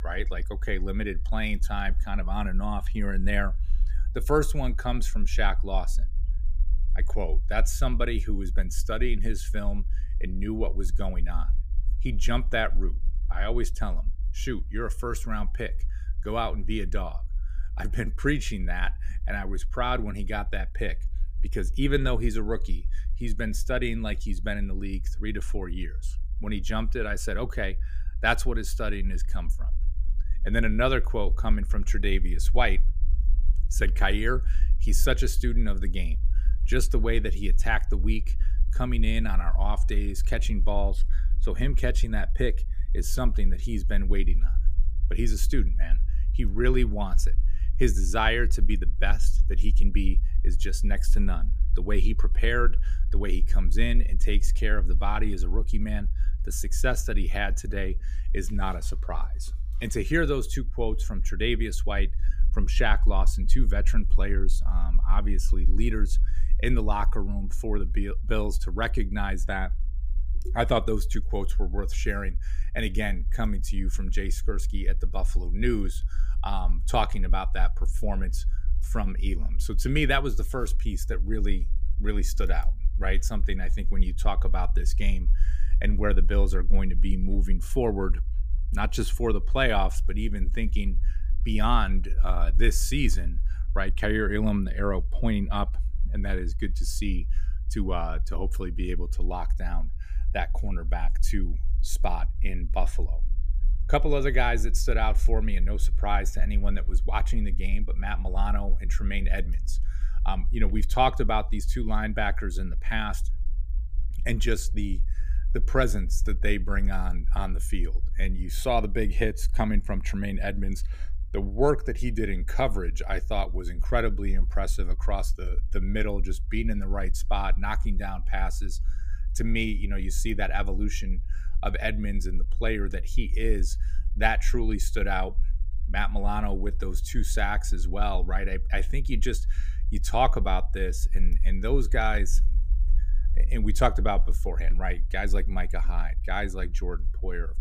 right like okay limited playing time kind of on and off here and there the first one comes from Shaq Lawson i quote that's somebody who has been studying his film and knew what was going on he jumped that route i always tell him shoot you're a first round pick go out and be a dog i've been preaching that and i was proud when he got that pick because even though he's a rookie he's been studying like he's been in the league 3 to 4 years when he jumped it, I said, okay, that's what his studying has come from. And then another quote coming from Tradavius White said, Kair, he's such a student of the game. Just the way that he attacked the week, coming in on our off days, catching balls. So him catching that pick is something that he's been waiting on. But he's a student, man. He really wants it. His desire to be the best that he can be is just next to none. The way he prepared, the way he comes in and takes care of the body as a rookie man. The success that he had today is not a surprise. And to hear those two quotes from Tredavious White, from Shaq Lawson, two veteran players, um, obviously leaders in the locker room for the Bills, to recognize that—I thought those two quotes were worth sharing. And again, coming to you from Jay Skersky at the Buffalo News, um, talking about that performance from Elam. So to me, that was the first piece that really, really stood out. Right? Something I think when you talk about this game. And where the bills are going to be moving forward, not just for the playoffs, but even thinking beyond uh, this season, right? carrier Elam, the arrow pointing up, and that is good to see, to uh, to hopefully be able to lock down that cornerback to spot in Buffalo. A couple other guys that stood out for me, and no surprise to anyone that was watching the game, but Matt Milano and Tremaine Edmonds. Um, you know, we've talked about these two linebackers in the past, and just the the presence that they bring on on the field and you saw the big hits coming from tremaine edmonds the work that he did in coverage i thought was incredibly impressive across the the middle just being in the right spot knocking down passes to me you know you see that evolution of edmonds and the player that he is that truly stood out matt milano with those two sacks as well right i, I think you just you talk about this and and those guys and we talked about beforehand, right guys like Micah Hyde, guys like Jordan Poyer of